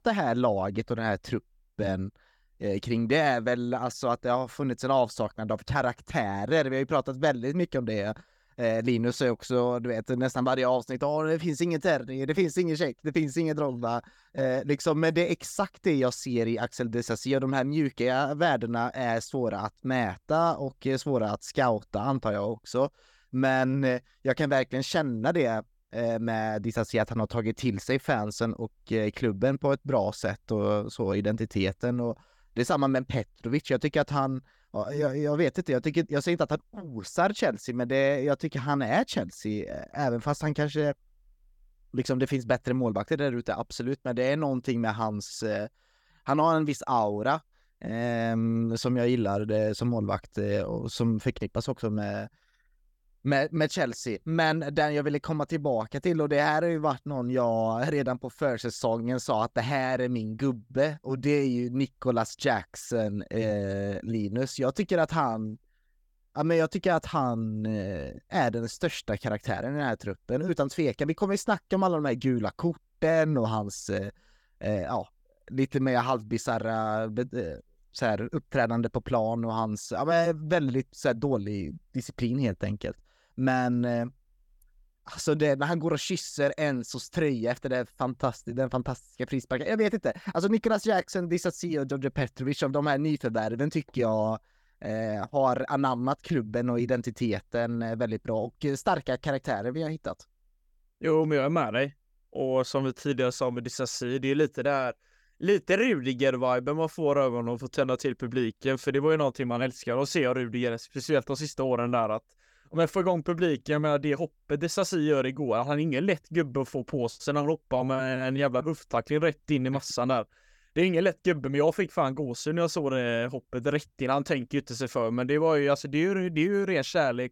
det här laget och den här truppen eh, kring det är väl alltså att det har funnits en avsaknad av karaktärer. Vi har ju pratat väldigt mycket om det. Linus är också, du vet, nästan varje avsnitt, oh, det finns ingen terning, det finns ingen check, det finns ingen roll eh, liksom, Men det är exakt det jag ser i Axel och de, de här mjuka värdena är svåra att mäta och svåra att scouta antar jag också. Men jag kan verkligen känna det med Dissassi, de att han har tagit till sig fansen och klubben på ett bra sätt och så identiteten. Och... Det är samma med Petrovic, jag tycker att han, jag, jag vet inte, jag, tycker, jag säger inte att han osar Chelsea men det, jag tycker han är Chelsea, även fast han kanske, liksom det finns bättre målvakter där ute, absolut, men det är någonting med hans, han har en viss aura eh, som jag gillar det, som målvakt och som förknippas också med med, med Chelsea, men den jag ville komma tillbaka till och det här har ju varit någon jag redan på försäsongen sa att det här är min gubbe och det är ju Nicholas Jackson eh, Linus. Jag tycker att han, ja, men jag tycker att han eh, är den största karaktären i den här truppen utan tvekan. Vi kommer ju snacka om alla de här gula korten och hans eh, ja, lite mer halvbisarra med, så här uppträdande på plan och hans ja, men väldigt så här, dålig disciplin helt enkelt. Men alltså det, när han går och kysser ens hos tröja efter det fantastiska, den fantastiska frisparken. Jag vet inte, alltså Niklas Jackson, Dissasi och Djodjer Petrovic av de här den tycker jag eh, har anammat klubben och identiteten väldigt bra och eh, starka karaktärer vi har hittat. Jo, men jag är med dig. Och som vi tidigare sa med Dissasi, det är lite där lite Rudiger-viben man får över och får tända till publiken. För det var ju någonting man älskar att se och Rudiger, speciellt de sista åren där att om jag får igång publiken, med det hoppet DeSassir gör igår. Han är ingen lätt gubbe att få på sig när han hoppar med en jävla upptackling rätt in i massan där. Det är ingen lätt gubbe, men jag fick fan gåshud när jag såg det, hoppet rätt in. Han tänker ju inte sig för, men det var ju, alltså det är, det är ju ren